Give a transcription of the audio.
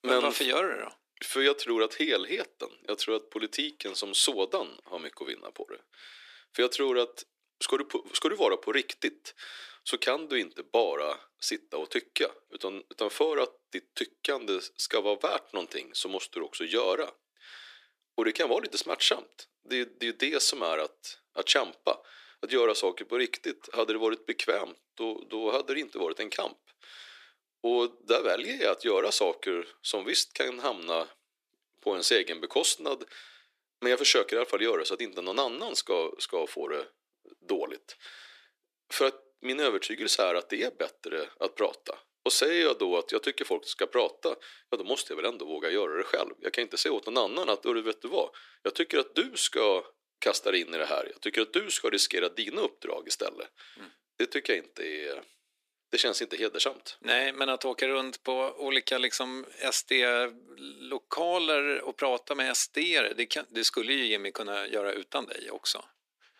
Men, Men varför f- gör du det då? För jag tror att helheten, jag tror att politiken som sådan har mycket att vinna på det. För jag tror att Ska du, på, ska du vara på riktigt så kan du inte bara sitta och tycka. Utan, utan för att ditt tyckande ska vara värt någonting så måste du också göra. Och det kan vara lite smärtsamt. Det är ju det, det som är att, att kämpa. Att göra saker på riktigt. Hade det varit bekvämt då, då hade det inte varit en kamp. Och där väljer jag att göra saker som visst kan hamna på en egen bekostnad. Men jag försöker i alla fall göra så att inte någon annan ska, ska få det dåligt. För att min övertygelse är att det är bättre att prata. Och säger jag då att jag tycker folk ska prata, ja då måste jag väl ändå våga göra det själv. Jag kan inte säga åt någon annan att, vet du vet vad, jag tycker att du ska kasta dig in i det här. Jag tycker att du ska riskera dina uppdrag istället. Mm. Det tycker jag inte är, det känns inte hedersamt. Nej, men att åka runt på olika liksom, SD-lokaler och prata med sd er det, det skulle ju Jimmie kunna göra utan dig också.